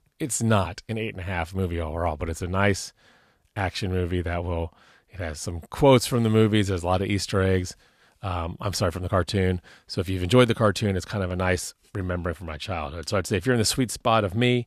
it's not an 8.5 movie overall, but it's a nice action movie that will it has some quotes from the movies there's a lot of easter eggs um, i'm sorry from the cartoon so if you've enjoyed the cartoon it's kind of a nice remembering from my childhood so i'd say if you're in the sweet spot of me